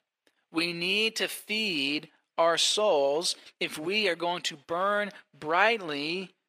We need to feed our souls if we are going to burn brightly